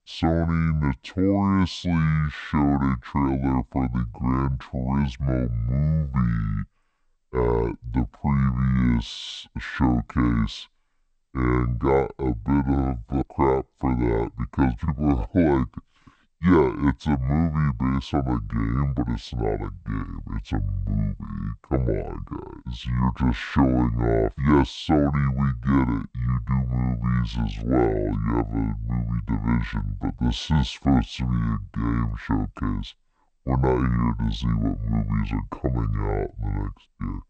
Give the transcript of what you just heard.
Sony notoriously showed a trailer for the Gran Turismo movie at the previous showcase and got a bit of a crap for that because people are like, yeah, it's a movie based on a game, but it's not a game. It's a movie. Come on, guys. You're just showing off. Yes, Sony, we get it. You do movies as well. You have a movie division, but this is supposed to be a game showcase. We're not here to see what movies are coming out in the next year.